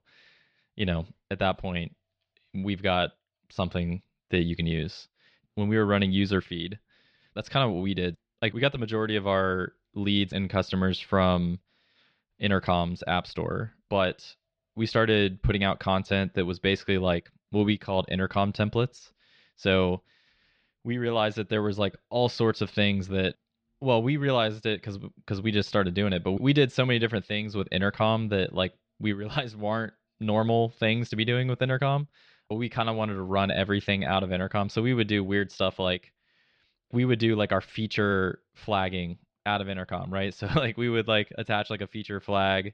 you know, at that point, we've got something that you can use. When we were running user feed, that's kind of what we did. Like, we got the majority of our leads and customers from Intercom's app store, but we started putting out content that was basically like, what we called intercom templates, so we realized that there was like all sorts of things that. Well, we realized it because we just started doing it, but we did so many different things with intercom that, like, we realized weren't normal things to be doing with intercom. But we kind of wanted to run everything out of intercom, so we would do weird stuff like we would do like our feature flagging out of intercom, right? So, like, we would like attach like a feature flag